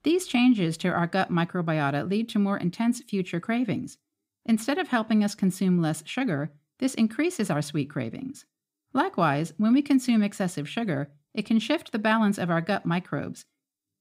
These changes to our gut microbiota lead to more intense future cravings. Instead of helping us consume less sugar, this increases our sweet cravings. Likewise, when we consume excessive sugar, it can shift the balance of our gut microbes.